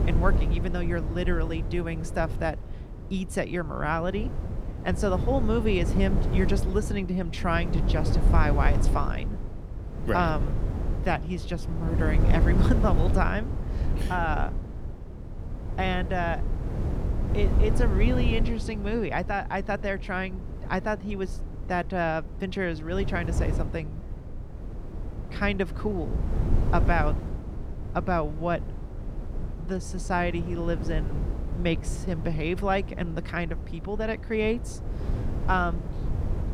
and working even though you're literally doing stuff that eats at your morality and so the whole movie is him you're just listening to him trying to justify why it's fine right. um that he's just murdering everyone the whole time uh and uh it, it's a really interesting movie. I thought I thought they're trying I thought he was that uh Venture is really trying to say something kind of cool about about what the society he lives in makes him behave like and the kind of people that it creates. Um